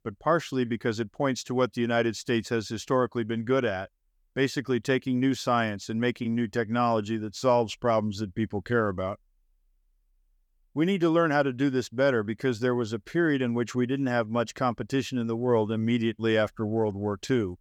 but partially because it points to what the United States has historically been good at basically taking new science and making new technology that solves problems that people care about we need to learn how to do this better because there was a period in which we didn't have much competition in the world immediately after world war ii